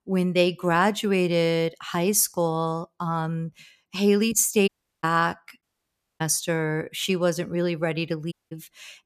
when they graduated high school, um, Haley stayed back, semester, she wasn't really ready to leave,